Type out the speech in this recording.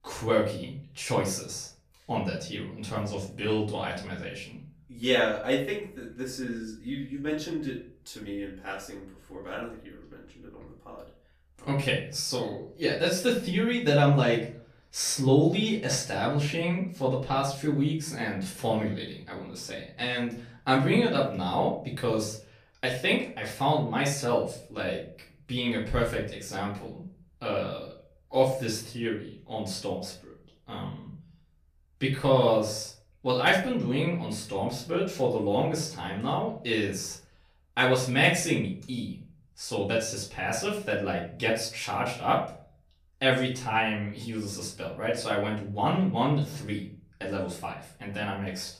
quirky choices on that hero in terms of build or itemization? Yeah, I think that this is you. You mentioned. It to me in passing before but i don't think you've ever mentioned it on the pod um, okay so yeah that's the theory that i'm like slowly establishing for the past few weeks and formulating i want to say and i'm bringing it up now because i think i found myself like being a perfect example uh, of this theory on storm spirit um, because what i've been doing on storm spirit for the longest time now is I was maxing E. So that's his passive that like gets charged up every time he uses a spell, right? So I went 1-1-3 one, one, at level 5, and then I maxed